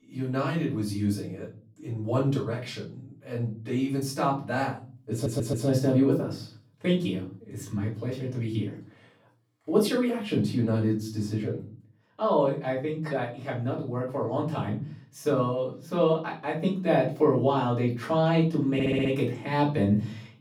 United was using it. In one direction, and they even stopped that. It's nice to have you with us. Thank you. It's my pleasure to be here. What's your reaction to United's decision? Oh, I think uh, it have not worked for a long time. so so I, I think that for a while they tried to make it happen,